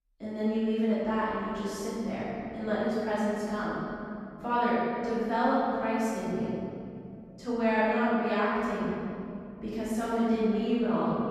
And then you leave it at that and you just sit there and let his presence come. Father, develop Christ in me. To where I'm not reacting because someone did me wrong.